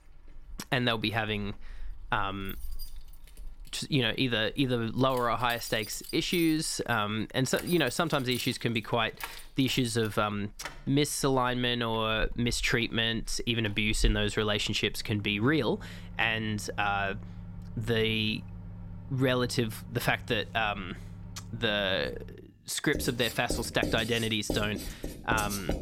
and they'll be having, um, you know, either either lower or higher stakes issues, um, and so you know, sometimes the issues can be quite the issues of um, misalignment or mistreatment, even abuse in those relationships can be real. And uh, the relative, the fact that um, the scripts of their facile stacked identities don't um,